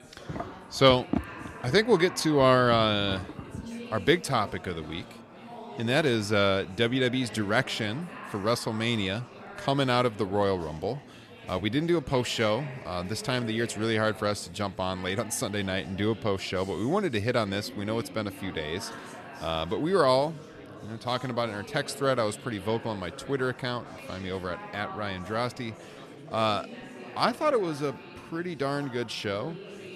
so i think we'll get to our uh, our big topic of the week and that is uh, wwe's direction for wrestlemania coming out of the royal rumble uh, we didn't do a post show. Uh, this time of the year, it's really hard for us to jump on late on Sunday night and do a post show, but we wanted to hit on this. We know it's been a few days, uh, but we were all you know, talking about it in our text thread. I was pretty vocal on my Twitter account. You can find me over at, at Ryan Drosty. Uh, I thought it was a pretty darn good show,